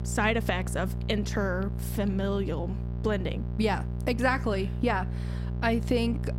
side effects of interfamilial blending. Yeah. Exactly. Yeah. I think